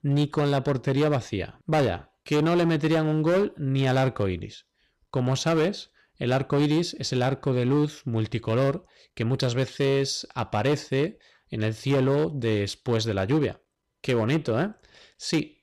ni con la portería vacía. Vaya, que no le meterían un gol ni al arco iris. Como sabes, el arco iris es el arco de luz multicolor que muchas veces aparece en el cielo después de la lluvia. ¡Qué bonito, eh! Sí,